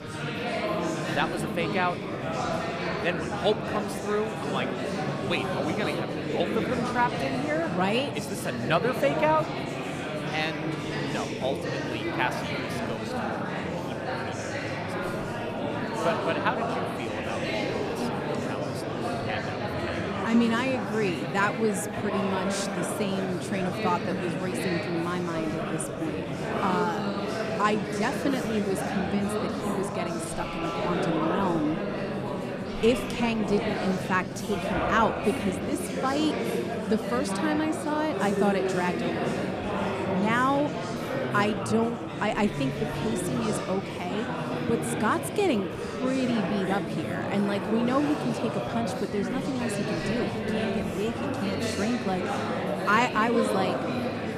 That was a fake out. Then when Hope comes through, I'm like, Wait, are we going to have both of them trapped in here? Right. Is this another fake out? And no, ultimately Cassie just goes to her keyboard and opens it up again. But but how did you feel about all of this and and how this panned out with Kang? I mean, I agree. That was pretty much the same train of thought that was racing through my mind at this point. Uh I definitely was convinced that he was getting stuck in the quantum realm if Kang didn't in fact take him out because this fight the first time i saw it i thought it dragged a little bit now i don't i i think the pacing is okay but scott's getting pretty beat up here and like we know he can take a punch but there's nothing else he can do he can't get big he can't shrink like i i was like